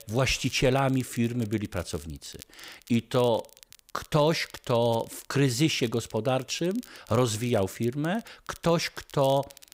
właścicielami firmy byli pracownicy. I to. Ktoś, kto w kryzysie gospodarczym rozwijał firmę, ktoś, kto